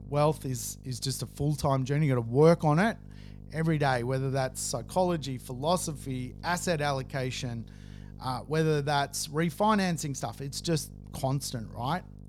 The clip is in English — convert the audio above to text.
wealth is is just a full time journey. You got to work on it every day, whether that's psychology, philosophy, asset allocation. Uh, whether that's refinancing stuff, it's just constant, right?